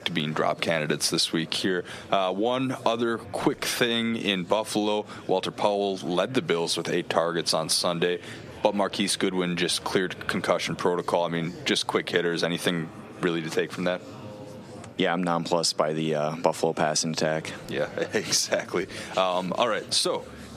to being drop candidates this week here uh one other quick thing in Buffalo Walter Powell led the Bills with eight targets on Sunday but Marquise Goodwin just cleared concussion protocol I mean just quick hitters anything really to take from that yeah I'm nonplussed by the uh Buffalo passing attack yeah exactly um all right so